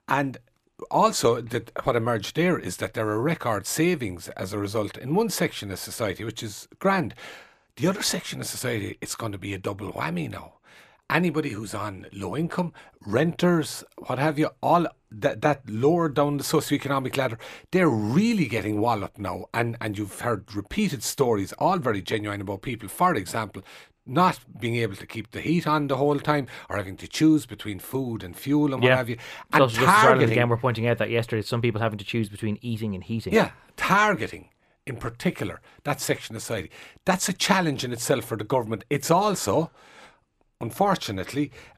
and also that what emerged there is that there are record savings as a result in one section of society, which is grand. The other section of society, it's going to be a double whammy now. Anybody who's on low income, renters, what have you, all that, that lower down the socioeconomic ladder, they're really getting walloped now. And, and you've heard repeated stories, all very genuine about people, for example, not being able to keep the heat on the whole time or having to choose between food and fuel and yep. what have you. And Social targeting. Again, we're pointing out that yesterday, some people having to choose between eating and heating. Yeah, targeting in particular, that section of society. that's a challenge in itself for the government. it's also, unfortunately,